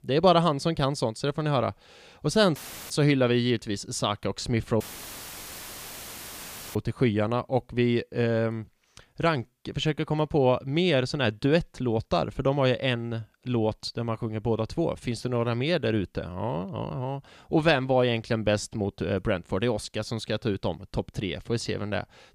det är bara han som kan sånt, så det får ni höra. Och sen så hyllar vi givetvis Saka och Smith Roe till skyarna och vi uh, rankar försöker komma på mer såna här duettlåtar, för de har ju en låt där man sjunger båda två. Finns det några mer där ute? Ja, ja, ja. Och vem var egentligen bäst mot Brentford? Det är Oscar som ska ta ut dem, topp tre, får vi se vem det